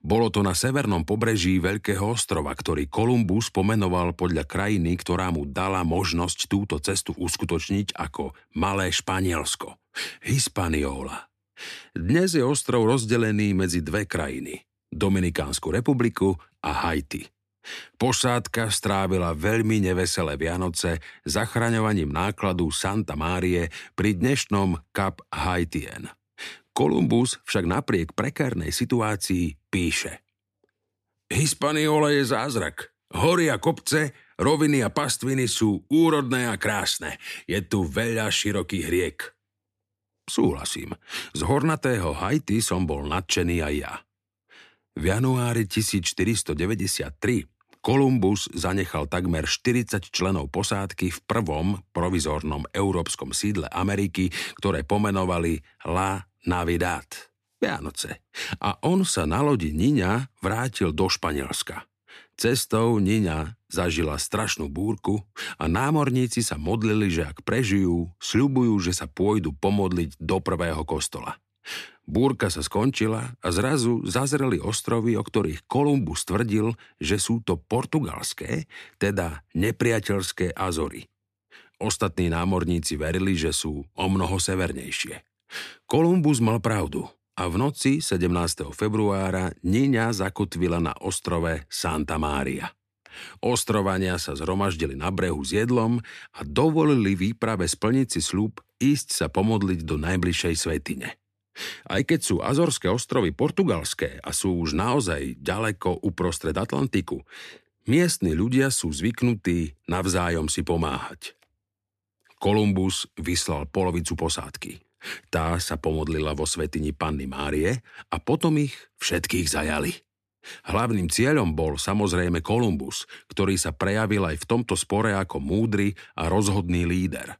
Bolo to na severnom pobreží Veľkého ostrova, ktorý Kolumbus pomenoval podľa krajiny, ktorá mu dala možnosť túto cestu uskutočniť ako Malé Španielsko. Hispaniola, dnes je ostrov rozdelený medzi dve krajiny. Dominikánsku republiku a Haiti. Posádka strávila veľmi neveselé Vianoce zachraňovaním nákladu Santa Márie pri dnešnom Cap Haitien. Kolumbus však napriek prekárnej situácii píše. Hispaniola je zázrak. Hory a kopce, roviny a pastviny sú úrodné a krásne. Je tu veľa širokých riek. Súhlasím. Z Hornatého Haiti som bol nadšený aj ja. V januári 1493 Kolumbus zanechal takmer 40 členov posádky v prvom provizornom európskom sídle Ameriky, ktoré pomenovali La Navidad. Vianoce. A on sa na lodi Niňa vrátil do Španielska. Cestou Niňa zažila strašnú búrku a námorníci sa modlili, že ak prežijú, sľubujú, že sa pôjdu pomodliť do prvého kostola. Búrka sa skončila a zrazu zazreli ostrovy, o ktorých Kolumbus tvrdil, že sú to portugalské, teda nepriateľské Azory. Ostatní námorníci verili, že sú o mnoho severnejšie. Kolumbus mal pravdu – a v noci 17. februára Niňa zakotvila na ostrove Santa Mária. Ostrovania sa zhromaždili na brehu s jedlom a dovolili výprave splniť si slúb ísť sa pomodliť do najbližšej svetine. Aj keď sú azorské ostrovy portugalské a sú už naozaj ďaleko uprostred Atlantiku, miestni ľudia sú zvyknutí navzájom si pomáhať. Kolumbus vyslal polovicu posádky, tá sa pomodlila vo svetini panny Márie a potom ich všetkých zajali. Hlavným cieľom bol samozrejme Kolumbus, ktorý sa prejavil aj v tomto spore ako múdry a rozhodný líder.